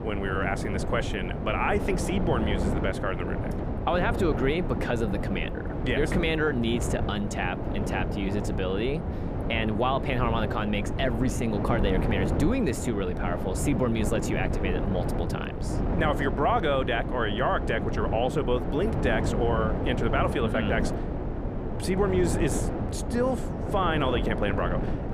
when we were asking this question. But I think Seedborn Muse is the best card in the rune deck. I would have to agree because of the commander. Yes. Your commander needs to untap and tap to use its ability. And while Panharmonicon makes every single card that your commander is doing this to really powerful, Seaborn Muse lets you activate it multiple times. Now, if you're Brago deck or a Yarok deck, which are also both blink decks or enter the battlefield mm-hmm. effect decks, Seaborn Muse is still fine, although you can't play it in Brago, uh,